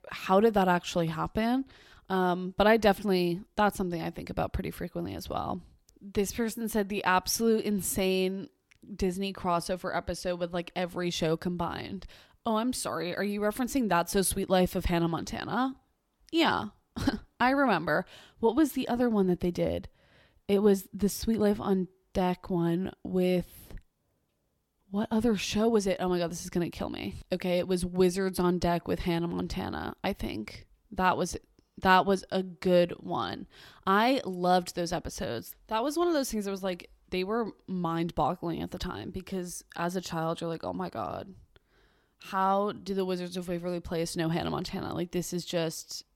how did that actually happen? Um, but I definitely, that's something I think about pretty frequently as well. This person said the absolute insane Disney crossover episode with like every show combined. Oh, I'm sorry. Are you referencing That So Sweet Life of Hannah Montana? Yeah, I remember. What was the other one that they did? It was the Sweet Life on Deck one with what other show was it oh my god this is gonna kill me okay it was wizards on deck with hannah montana i think that was that was a good one i loved those episodes that was one of those things that was like they were mind-boggling at the time because as a child you're like oh my god how do the wizards of waverly place know hannah montana like this is just